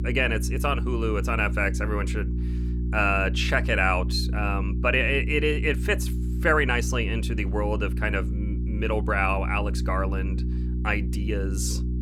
again, it's it's on Hulu, it's on FX, everyone should uh check it out um but it it it fits very nicely into the world of kind of middlebrow alex garland ideas